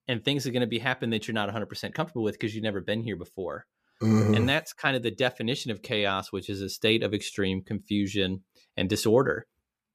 and things are going to be happening that you're not 100% comfortable with because you've never been here before. Mm-hmm. And that's kind of the definition of chaos, which is a state of extreme confusion and disorder.